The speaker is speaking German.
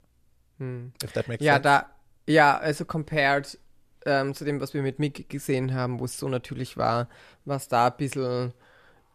Hm. If that makes ja, sense. Da, ja, also compared ähm, zu dem, was wir mit Mick gesehen haben, wo es so natürlich war, was da ein bisschen.